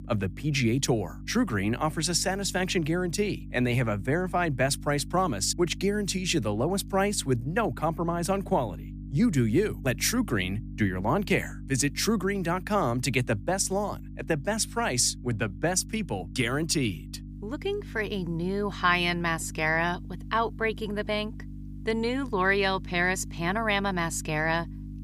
of the PGA Tour. True green offers a satisfaction guarantee, and they have a verified best price promise, which guarantees you the lowest price with no compromise on quality. You do you. Let TrueGreen do your lawn care. Visit truegreen.com to get the best lawn at the best price with the best people guaranteed. Looking for a new high end mascara without breaking the bank? The new L'Oreal Paris Panorama Mascara